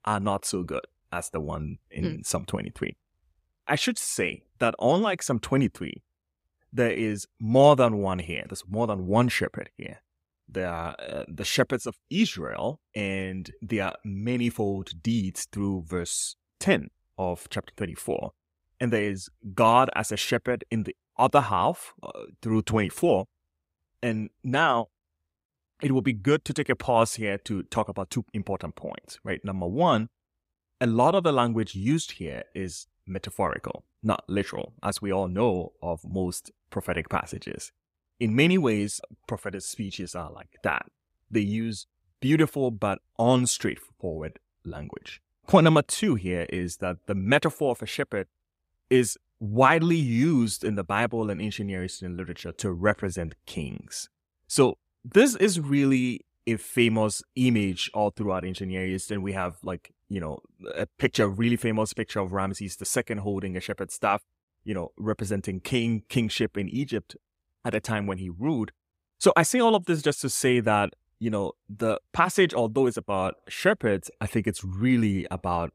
are not so good as the one in mm. psalm 23 i should say that unlike psalm 23 there is more than one here there's more than one shepherd here there are uh, the shepherds of israel and there are manifold deeds through verse 10 of chapter 34 and there is god as a shepherd in the other half uh, through 24 and now it will be good to take a pause here to talk about two important points right number one a lot of the language used here is metaphorical not literal as we all know of most prophetic passages in many ways prophetic speeches are like that they use beautiful but unstraightforward language point number two here is that the metaphor of a shepherd is widely used in the bible and ancient Eastern literature to represent kings so this is really a famous image all throughout ancient Then And we have like, you know, a picture, really famous picture of Ramses the second holding a shepherd's staff, you know, representing king, kingship in Egypt at a time when he ruled. So I say all of this just to say that, you know, the passage, although it's about shepherds, I think it's really about